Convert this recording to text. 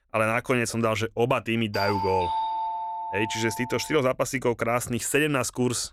ale nakoniec som dal, že oba týmy dajú gól. Hej, čiže z týchto 4 zápasíkov krásnych 17 kurz,